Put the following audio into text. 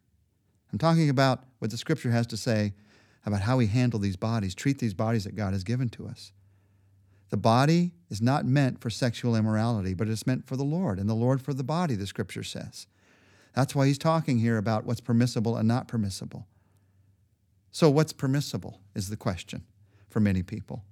I'm talking about what the scripture has to say about how we handle these bodies, treat these bodies that God has given to us. The body is not meant for sexual immorality, but it's meant for the Lord, and the Lord for the body, the scripture says. That's why he's talking here about what's permissible and not permissible. So, what's permissible is the question for many people.